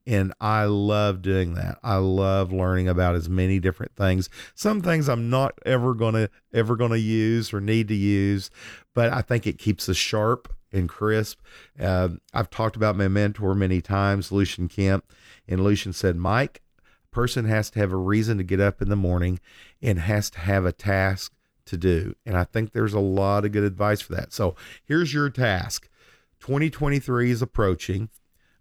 and I love doing that. I love learning about as many different things. Some things I'm not ever gonna ever gonna use or need to use, but I think it keeps us sharp and crisp. Uh, I've talked about my mentor many times, Lucian Kemp, and Lucian said, "Mike, a person has to have a reason to get up in the morning, and has to have a task." To do. And I think there's a lot of good advice for that. So here's your task 2023 is approaching.